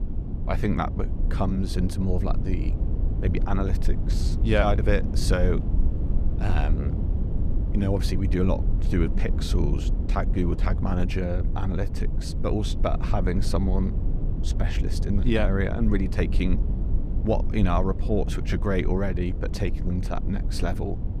I think that comes into more of like the maybe analytics yeah. side of it. So um you know obviously we do a lot to do with pixels, tag Google, tag manager, analytics, but also about having someone specialist in the yeah. area and really taking what in you know, our reports, which are great already, but taking them to that next level,